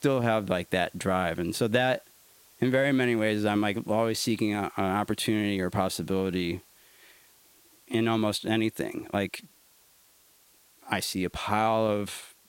have like that drive and so that in very many ways i'm like always seeking a, an opportunity or possibility in almost anything like i see a pile of